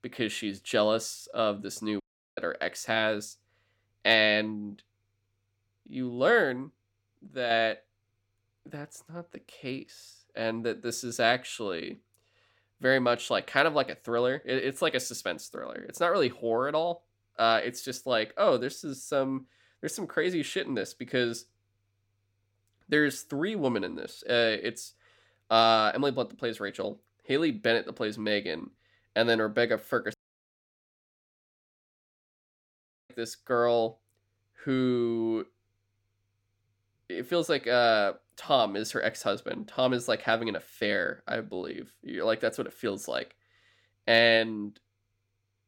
because she's jealous of this new that her ex has, and you learn that that's not the case, and that this is actually very much like kind of like a thriller. It's like a suspense thriller. It's not really horror at all. Uh, it's just like, oh, this is some. There's some crazy shit in this because there's three women in this. Uh, it's uh, Emily Blunt that plays Rachel, Haley Bennett that plays Megan, and then Rebecca Ferguson like this girl who. It feels like uh, Tom is her ex husband. Tom is like having an affair, I believe. You're, like that's what it feels like. And